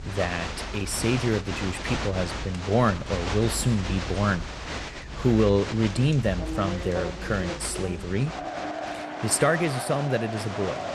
that a savior of the Jewish people has been born or will soon be born, who will redeem them from their current slavery, the stargazers tell him that it is a boy.